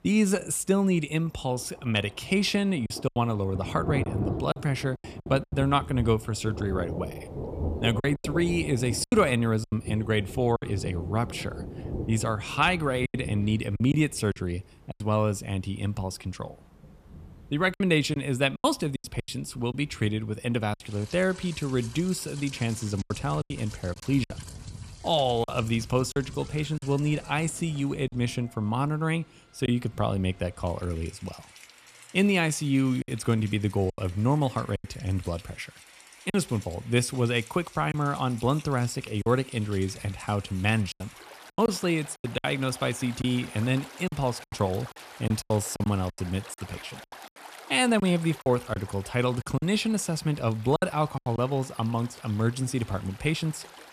These still need impulse medication. You still want to lower the heart rate and the blood pressure, but they're not going to go for surgery right away. Now, grade 3 is a pseudoaneurysm and grade 4 is a rupture. These are high grade and need immediate surgery as well as anti-impulse control. The recommendation is that most of these patients will be treated with endovascular therapy to reduce the chances of mortality and paraplegia. All of these post surgical patients will need ICU admission for monitoring, so you could probably make that call early as well. In the ICU, it's going to be the goal of normal heart rate and blood pressure. In a spoonful, this was a quick primer on blunt thoracic aortic injuries and how to manage them. Mostly, it's to diagnose by CT and then impulse control until someone else admits the patient. And then we have the fourth article titled Clinician Assessment of Blood Alcohol Levels Amongst Emergency Department Patients